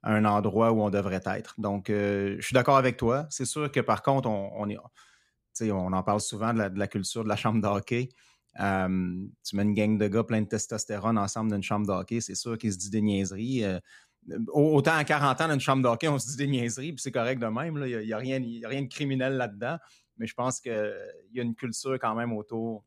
à un endroit où on devrait être. Donc, euh, je suis d'accord avec toi. C'est sûr que, par contre, on on, a, on en parle souvent de la, de la culture de la chambre de hockey. Euh, tu mets une gang de gars plein de testostérone ensemble dans une chambre de hockey, c'est sûr qu'ils se disent des niaiseries, euh, Autant à 40 ans, dans une chambre d'hockey, on se dit des niaiseries, puis c'est correct de même. Là. Il n'y a, a, a rien de criminel là-dedans. Mais je pense qu'il y a une culture quand même autour,